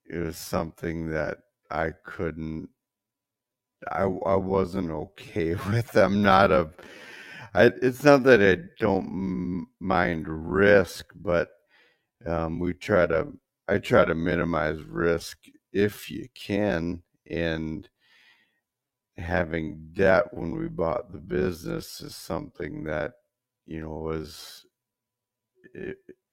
It was something that I couldn't I, I wasn't okay with, I'm not a, I, it's not that I don't mind risk, but, um, we try to, I try to minimize risk if you can. And having debt when we bought the business is something that, you know, was, it,